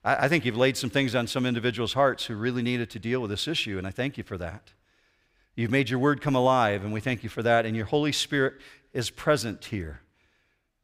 I think you've laid some things on some individuals' hearts who really needed to deal with this issue, and I thank you for that. You've made your word come alive, and we thank you for that. And your Holy Spirit is present here.